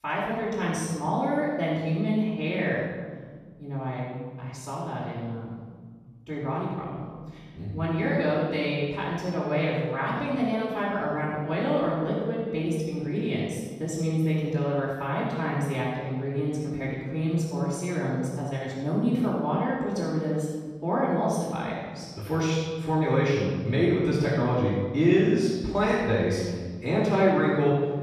hundred times smaller than human hair. You know, I I saw that in. Um, three body problem. Mm. One year ago, they patented a way of wrapping the nanofiber around oil or liquid-based ingredients. This means they can deliver five times the active ingredients compared to creams or serums as there's no need for water, preservatives, or emulsifiers. The first formulation made with this technology is plant-based anti-wrinkle